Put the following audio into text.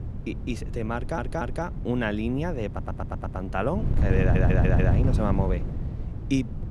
y, y te marca una línea de pantalón que desde ahí no se va a mover. Y